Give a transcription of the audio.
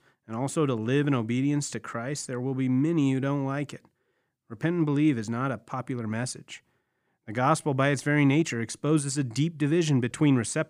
and also to live in obedience to Christ, there will be many who don't like it. Repent and believe is not a popular message. The gospel, by its very nature, exposes a deep division between